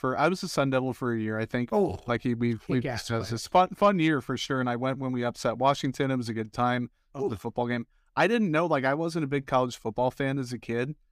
i was a sun devil for a year i think oh like he, we he we have it. it was a fun, fun year for sure and i went when we upset washington it was a good time Oh, the football game i didn't know like i wasn't a big college football fan as a kid